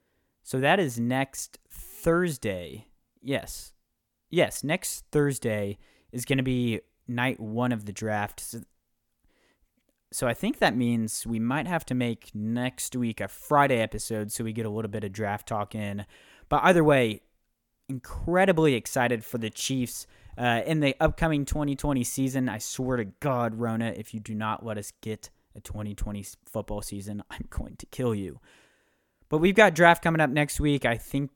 So that is next Thursday. Yes. Yes, next Thursday is going to be night one of the draft. So, so, I think that means we might have to make next week a Friday episode so we get a little bit of draft talk in. But either way, incredibly excited for the Chiefs uh, in the upcoming 2020 season. I swear to God, Rona, if you do not let us get a 2020 football season, I'm going to kill you. But we've got draft coming up next week. I think